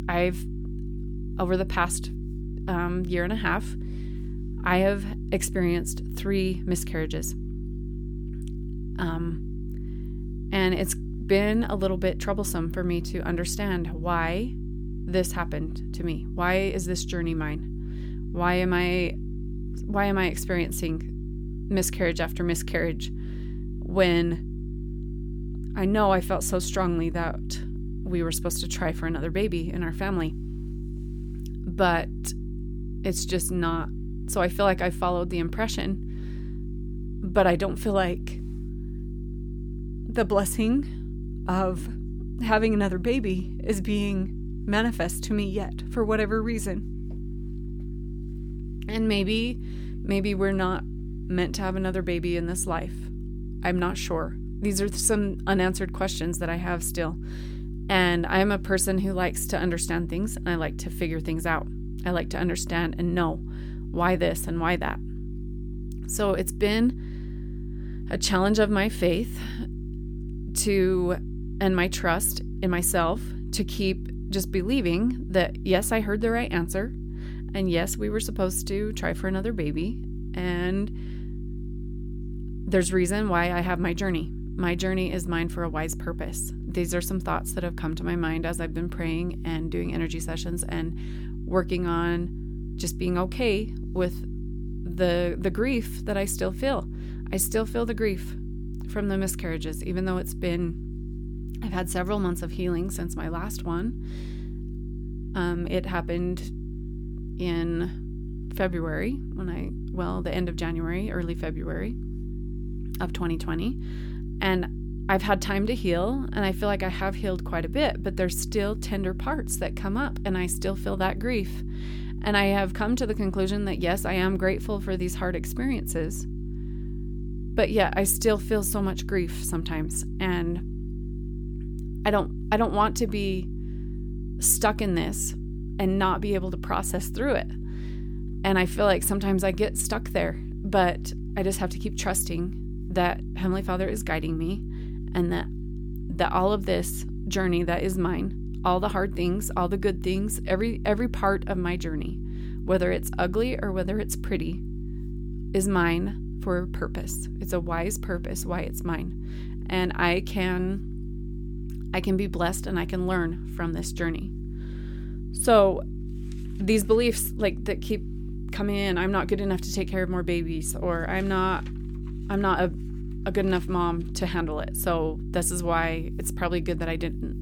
I've, over the past um, year and a half, I have experienced 3 miscarriages. Um and it's been a little bit troublesome for me to understand why this happened to me. Why is this journey mine? Why am I why am I experiencing miscarriage after miscarriage when I know I felt so strongly that we were supposed to try for another baby in our family. But it's just not so, I feel like I followed the impression, but I don't feel like the blessing of having another baby is being manifest to me yet for whatever reason. And maybe, maybe we're not meant to have another baby in this life. I'm not sure. These are some unanswered questions that I have still. And I'm a person who likes to understand things and I like to figure things out. I like to understand and know why this and why that. So it's been a challenge of my faith to and my trust in myself to keep just believing that yes, I heard the right answer and yes, we were supposed to try for another baby and there's reason why I have my journey. My journey is mine for a wise purpose. These are some thoughts that have come to my mind as I've been praying and doing energy sessions and working on just being okay with the the grief that I still feel, I still feel the grief from the miscarriages, even though it's been I've had several months of healing since my last one um it happened in February when i well the end of January early February of twenty twenty and I've had time to heal and I feel like I have healed quite a bit, but there's still tender parts that come up, and I still feel that grief and i have come to the conclusion that yes i am grateful for these hard experiences but yet yeah, i still feel so much grief sometimes and i don't i don't want to be stuck in this and not be able to process through it and i feel like sometimes i get stuck there but i just have to keep trusting that heavenly father is guiding me and that that all of this journey that is mine all the hard things all the good things every every part of my journey whether it's ugly or whether it's pretty is mine for a purpose it's a wise purpose why it's mine and i can i can be blessed and i can learn from this journey so these beliefs like that keep coming in i'm not good enough to take care of more babies or i'm not i'm not a, a good enough mom to handle it so this is why it's probably good that i didn't